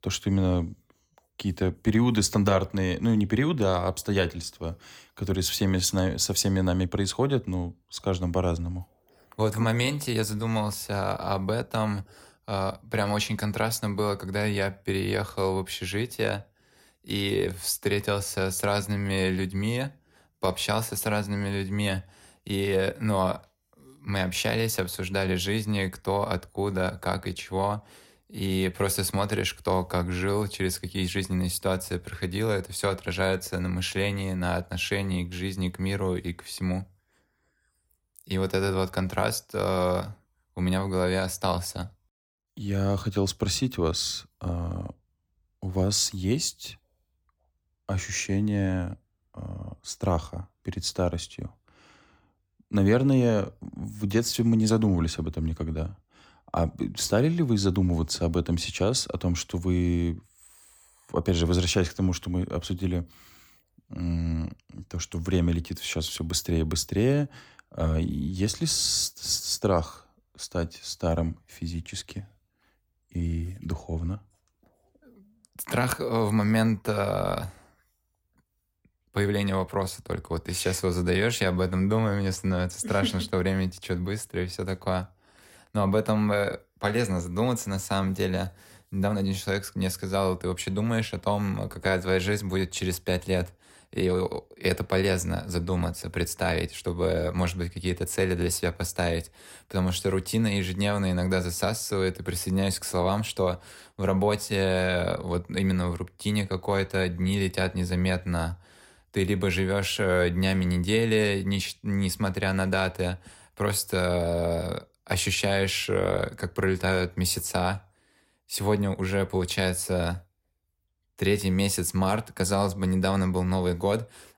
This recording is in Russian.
То, что именно какие-то периоды стандартные, ну не периоды, а обстоятельства, которые со всеми, с нами, со всеми нами происходят, ну, с каждым по-разному. Вот в моменте я задумался об этом. Прям очень контрастно было, когда я переехал в общежитие и встретился с разными людьми, пообщался с разными людьми. И, но ну, мы общались, обсуждали жизни, кто, откуда, как и чего. И просто смотришь, кто как жил, через какие жизненные ситуации проходило. Это все отражается на мышлении, на отношении к жизни, к миру и к всему. И вот этот вот контраст э, у меня в голове остался. Я хотел спросить вас: э, у вас есть ощущение э, страха перед старостью? Наверное, в детстве мы не задумывались об этом никогда. А стали ли вы задумываться об этом сейчас, о том, что вы, опять же, возвращаясь к тому, что мы обсудили, э, то, что время летит сейчас все быстрее и быстрее? Есть ли страх стать старым физически и духовно? Страх в момент появления вопроса только вот ты сейчас его задаешь, я об этом думаю, мне становится страшно, что время течет быстро и все такое. Но об этом полезно задуматься на самом деле. Недавно один человек мне сказал, ты вообще думаешь о том, какая твоя жизнь будет через пять лет? И, и это полезно задуматься, представить, чтобы, может быть, какие-то цели для себя поставить. Потому что рутина ежедневно иногда засасывает. И присоединяюсь к словам, что в работе, вот именно в рутине какой-то, дни летят незаметно. Ты либо живешь днями недели, не, несмотря на даты, просто ощущаешь, как пролетают месяца, Сегодня уже получается третий месяц март, казалось бы, недавно был Новый год,